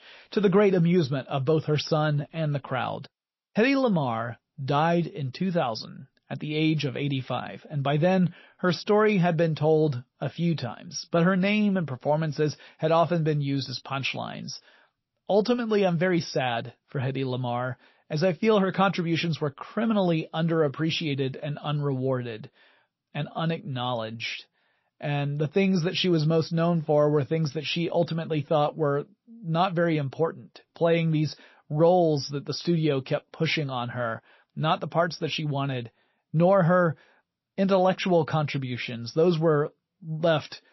to the great amusement of both her son and the crowd. Hedy Lamar died in 2000 at the age of 85, and by then her story had been told a few times, but her name and performances had often been used as punchlines. Ultimately, I'm very sad for Hedy Lamar. As I feel her contributions were criminally underappreciated and unrewarded and unacknowledged. And the things that she was most known for were things that she ultimately thought were not very important, playing these roles that the studio kept pushing on her, not the parts that she wanted, nor her intellectual contributions. Those were left